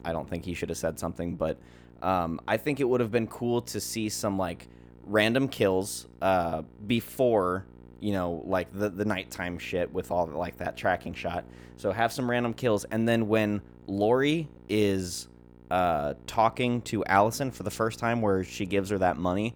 I don't think he should have said something, but um, I think it would have been cool to see some like random kills uh, before, you know, like the the nighttime shit with all the, like that tracking shot. So have some random kills and then when Lori is uh talking to Allison for the first time where she gives her that money,